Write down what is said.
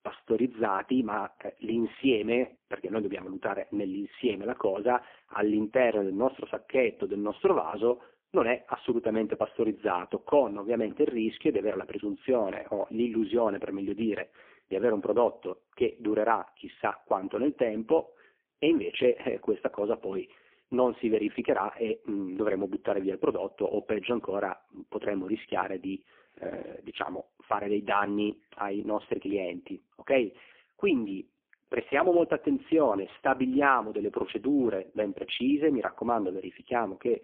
pastorizzati, ma l'insieme, perché noi dobbiamo valutare nell'insieme la cosa, all'interno del nostro sacchetto, del nostro vaso, non è assolutamente pastorizzato con ovviamente il rischio di avere la presunzione o l'illusione per meglio dire di avere un prodotto che durerà chissà quanto nel tempo e invece questa cosa poi non si verificherà e mm, dovremo buttare via il prodotto o peggio ancora potremmo rischiare di eh, diciamo fare dei danni ai nostri clienti ok quindi Prestiamo molta attenzione, stabiliamo delle procedure ben precise. Mi raccomando, verifichiamo che